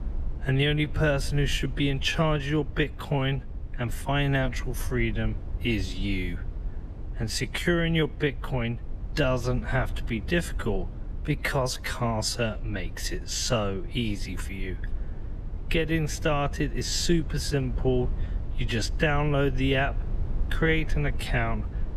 And the only person who should be in charge of your Bitcoin and financial freedom is you. And securing your Bitcoin doesn't have to be difficult because Casa makes it so easy for you. Getting started is super simple. You just download the app, create an account,